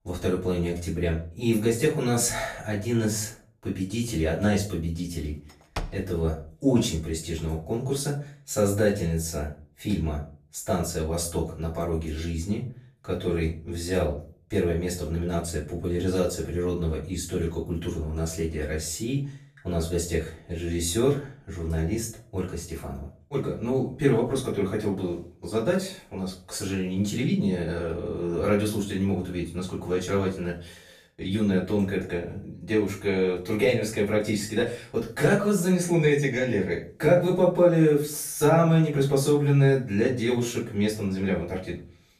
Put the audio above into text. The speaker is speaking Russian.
во второй половине октября. И в гостях у нас один из победителей, одна из победителей этого очень престижного конкурса, создательница фильма «Станция Восток на пороге жизни», который взял первое место в номинации «Популяризация природного и историко-культурного наследия России» У нас в гостях режиссер, журналист Ольга Стефанова. Ольга, ну, первый вопрос, который хотел бы задать, у нас, к сожалению, не телевидение, а радиослушатели не могут увидеть, насколько вы очаровательная, юная, тонкая такая девушка, тургеневская практически, да. Вот как вас занесло на эти галеры? Как вы попали в самое неприспособленное для девушек место на Земле, в Антарктиду?